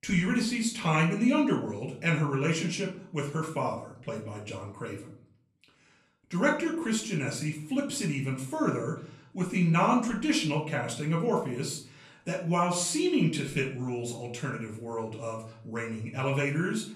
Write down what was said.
to Eurydice's time in the underworld and her relationship with her father, played by John Craven. Director Christianessi flips it even further with the non traditional casting of Orpheus that, while seeming to fit Rule's alternative world of reigning elevators,